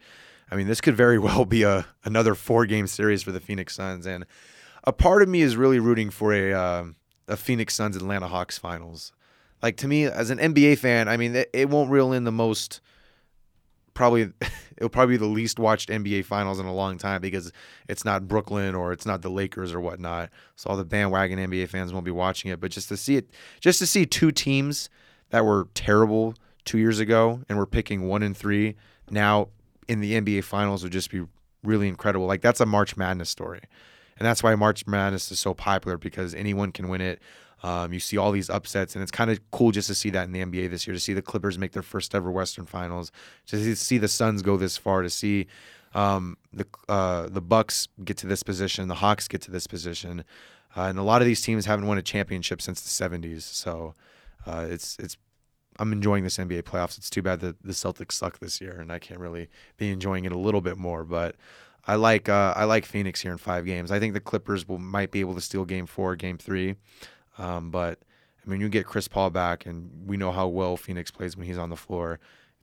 I mean, this could very well be a another four game series for the Phoenix Suns and. A part of me is really rooting for a uh, a Phoenix Suns Atlanta Hawks finals. Like, to me, as an NBA fan, I mean, it won't reel in the most probably, it'll probably be the least watched NBA finals in a long time because it's not Brooklyn or it's not the Lakers or whatnot. So, all the bandwagon NBA fans won't be watching it. But just to see it, just to see two teams that were terrible two years ago and were picking one in three now in the NBA finals would just be really incredible. Like, that's a March Madness story. And that's why March Madness is so popular because anyone can win it. Um, you see all these upsets, and it's kind of cool just to see that in the NBA this year. To see the Clippers make their first ever Western Finals, to see the Suns go this far, to see um, the uh, the Bucks get to this position, the Hawks get to this position, uh, and a lot of these teams haven't won a championship since the seventies. So uh, it's it's I'm enjoying this NBA playoffs. It's too bad that the Celtics suck this year, and I can't really be enjoying it a little bit more, but. I like uh, I like Phoenix here in five games I think the Clippers will, might be able to steal game four game three um, but I mean you get Chris Paul back and we know how well Phoenix plays when he's on the floor